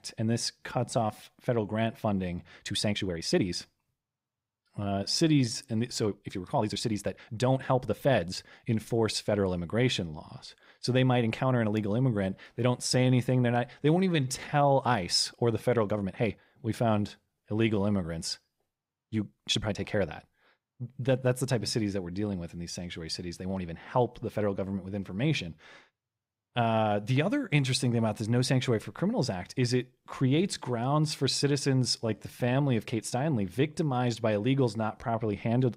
and this cuts off federal grant funding to sanctuary cities. Uh, cities, and so if you recall, these are cities that don't help the feds enforce federal immigration laws. So they might encounter an illegal immigrant. They don't say anything. They're not. They won't even tell ICE or the federal government, "Hey, we found illegal immigrants." You should probably take care of that. That—that's the type of cities that we're dealing with in these sanctuary cities. They won't even help the federal government with information. Uh, the other interesting thing about this No Sanctuary for Criminals Act is it creates grounds for citizens, like the family of Kate Steinle, victimized by illegals not properly handled